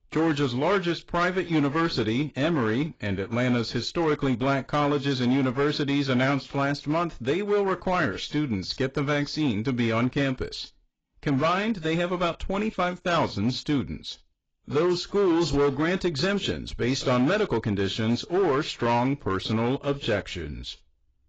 Georgia's largest private university, Emory, and Atlanta's historically black colleges and universities announced last month they will require students get the vaccine to be on campus. Combined, they have about 25,000 students. Those schools will grant exemptions based on medical conditions or strong personal objections.